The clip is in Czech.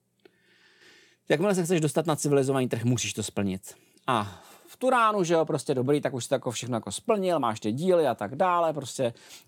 Jakmile se chceš dostat na civilizovaný trh, musíš to splnit. A v Turánu, že jo, prostě dobrý, tak už jsi to jako všechno jako splnil, máš ty díly a tak dále, prostě